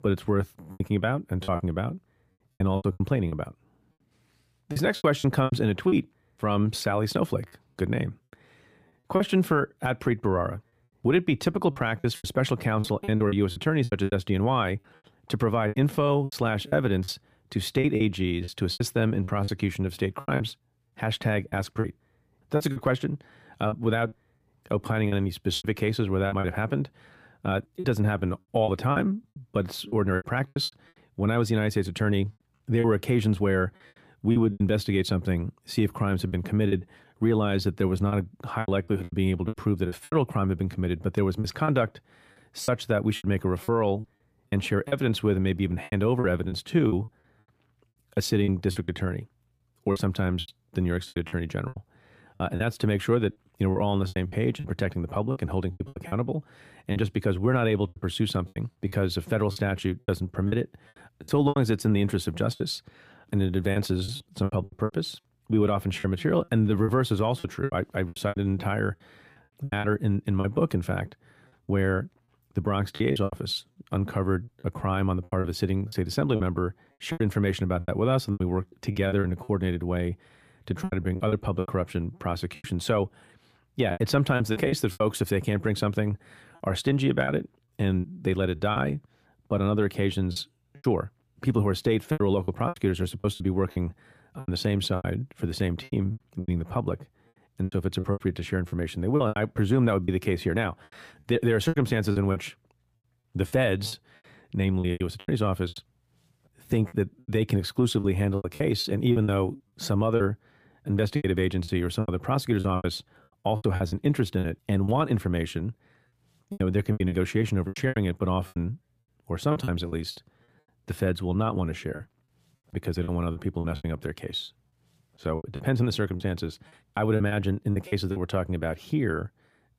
but it's worth thinking about and talking about and also complaining about. this next question comes in a tweet from sally snowflake. good name. question for atpreet Bharara. would it be typical practice for special counsel and or u.s. attorneys such as sdny to provide info slash evidence to state ags to assist them in prosecution of state crimes? hashtag askpreet. that's a good question. Uh, without opining on any specific cases where that might have happened, uh, it doesn't happen all the time. But it's ordinary practice. When I was the United States Attorney, there were occasions where we would investigate something, see if crimes had been committed, realize that there was not a high likelihood of being able to prove that a federal crime had been committed, but there was misconduct such that we should make a referral and share evidence with, and maybe even hand over evidence to a sitting district attorney, or sometimes the New York State Attorney General. Uh, and that's to make sure that you know we're all on the same page and protecting the public and holding people accountable and just because we're not able to pursue something because a federal statute doesn't permit it so long as it's in the interest of justice and it advances some public purpose we would often share material and the reverse is also true i, I recited an entire matter in, in my book in fact where the bronx da's office uncovered a crime on the part of a sitting state assembly member shared information about that with us and then we worked together in a coordinated way to try to bring other public corruption prosecutions. So, yeah, it's sometimes the case that folks, if they can't bring something, are stingy about it and they let it die. But on other occasions, sure, people who are state, federal, local prosecutors are supposed to be working on the same side for the same team, meaning the public. And so, if it's appropriate to share information, they will. And I presume that would be the case here. Now, there are circumstances in which the feds, namely a U.S. Attorney's Office, think that they can exclusively handle a case. And even though some other Investigative agency or some other prosecutor's office also has an interest in it and want information. You know there can be a negotiation over sharing it, but often, or sometimes at least, the feds will not want to share because they don't want other people messing up their case. So it depends on the circumstances. I would imagine in the cases that we're talking about here,